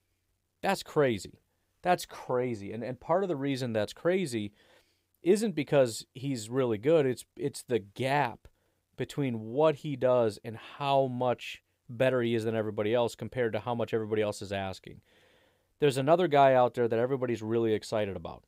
that's crazy that's crazy and and part of the reason that's crazy isn't because he's really good it's it's the gap between what he does and how much better he is than everybody else compared to how much everybody else is asking there's another guy out there that everybody's really excited about.